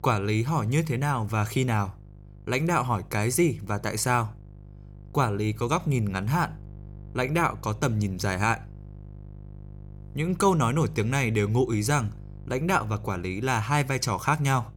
Quản lý hỏi như thế nào và khi nào Lãnh đạo hỏi cái gì và tại sao? Quản lý có góc nhìn ngắn hạn, lãnh đạo có tầm nhìn dài hạn. Những câu nói nổi tiếng này đều ngụ ý rằng lãnh đạo và quản lý là hai vai trò khác nhau,